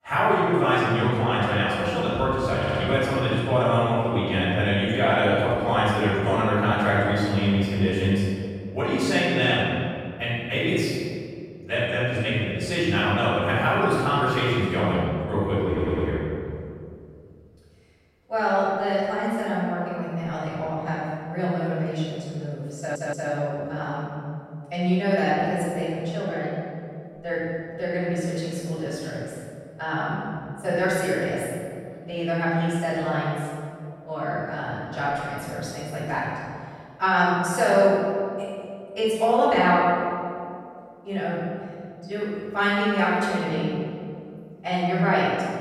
How are you advising your clients right now, especially on the purchase side? You had someone that just bought a home over the weekend. I know you've got a couple clients that have gone under contract recently in these conditions. What are you saying to them? And maybe it's them them just making the decision, I don't know, but how, how are those conversations going real quickly here? Well, the clients that I'm working with now they all have real motivation to move so um, and you know that because if they have children they're they're gonna be switching school districts um, so they're serious. Mm-hmm. They either have lease deadlines or uh, job transfers, things like that um so it's all about you know. Finding the opportunity, and you're right.